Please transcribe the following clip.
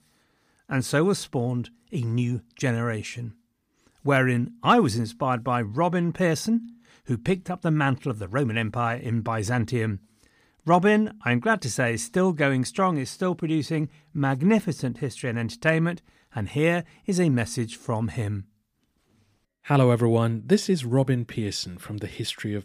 And so was spawned a new generation, wherein I was inspired by Robin Pearson, who picked up the mantle of the Roman Empire in Byzantium. Robin, I'm glad to say, is still going strong, is still producing magnificent history and entertainment, and here is a message from him. Hello, everyone. This is Robin Pearson from the History of